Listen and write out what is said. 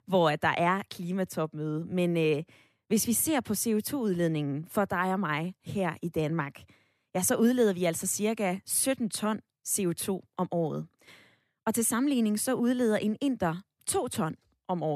hvor at der er klimatopmøde. Men øh, hvis vi ser på CO2-udledningen for dig og mig her i Danmark, ja, så udleder vi altså cirka 17 ton. CO2 om året. Og til sammenligning så udleder en inder 2 to ton om